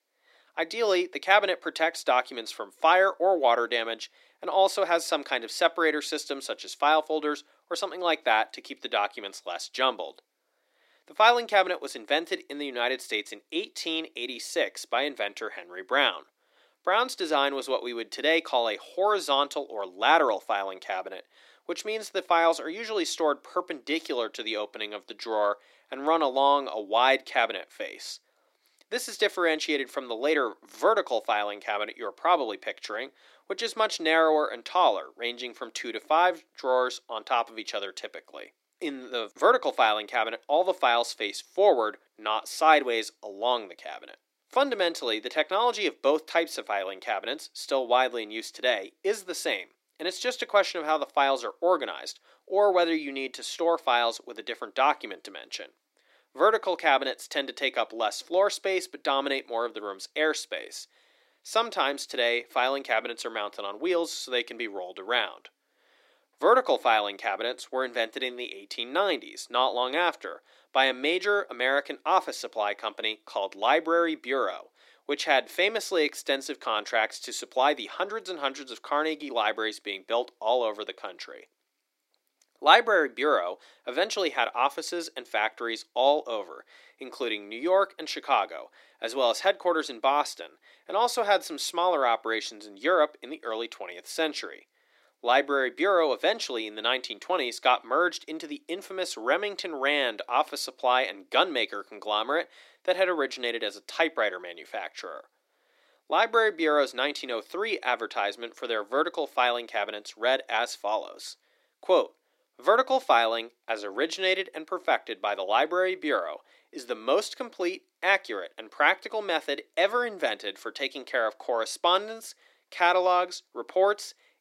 Ideally, the cabinet protects documents from fire or water damage and also has some kind of separator system, such as file folders or something like that, to keep the documents less jumbled. The filing cabinet was invented in the United States in 1886 by inventor Henry Brown. Brown's design was what we would today call a horizontal or lateral filing cabinet, which means the files are usually stored perpendicular to the opening of the drawer and run along a wide cabinet face. This is differentiated from the later vertical filing cabinet you're probably picturing, which is much narrower and taller, ranging from two to five drawers on top of each other typically. In the vertical filing cabinet, all the files face forward, not sideways, along the cabinet. Fundamentally, the technology of both types of filing cabinets, still widely in use today, is the same, and it's just a question of how the files are organized, or whether you need to store files with a different document dimension. Vertical cabinets tend to take up less floor space but dominate more of the room's airspace. Sometimes today, filing cabinets are mounted on wheels so they can be rolled around. Vertical filing cabinets were invented in the 1890s, not long after. By a major American office supply company called Library Bureau, which had famously extensive contracts to supply the hundreds and hundreds of Carnegie libraries being built all over the country. Library Bureau eventually had offices and factories all over, including New York and Chicago, as well as headquarters in Boston, and also had some smaller operations in Europe in the early 20th century. Library Bureau eventually in the 1920s got merged into the infamous Remington Rand office supply and gunmaker conglomerate that had originated as a typewriter manufacturer. Library Bureau's 1903 advertisement for their vertical filing cabinets read as follows: quote, "Vertical filing, as originated and perfected by the Library Bureau, is the most complete, accurate, and practical method ever invented for taking care of correspondence, catalogs, reports,